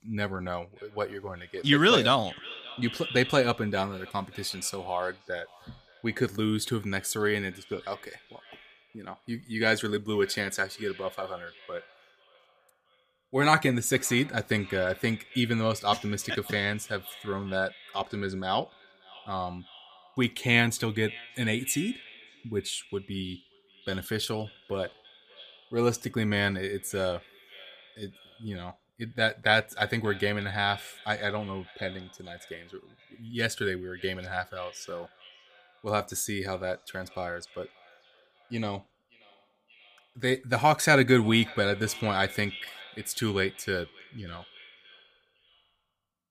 never know what you are going to get. You really play. don't. You pl- they play up and down in their competition so hard that we could lose two of next three and it just be like, okay, well. You know you, you guys really blew a chance to actually get above 500 but we're not getting the sixth seed I think uh, I think even the most optimistic of fans have thrown that optimism out um, we can still get an eight seed which would be beneficial but realistically man it's a uh, it you know it, that, that's I think we're a game and a half i i don't know pending tonight's games yesterday we were a game and a half out so we'll have to see how that transpires but you know they the Hawks had a good week, but at this point, I think it's too late to you know